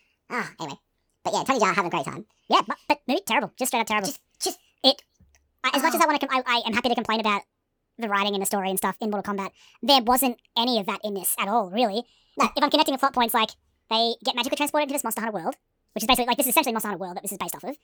Ah, oh, anyway. But yeah, Tony Jaa having a great time. Yeah, but but movie terrible. Just straight up terrible. Just. Just it, I, as oh. much as I want to, com- I I am happy to complain about the writing and the story and stuff in Mortal Kombat. There wasn't any of that in this at all, really. No. If I'm connecting a plot points, like they get magically transported into this Monster Hunter world, which is basically like this is essentially a Monster Hunter world that this is based off of.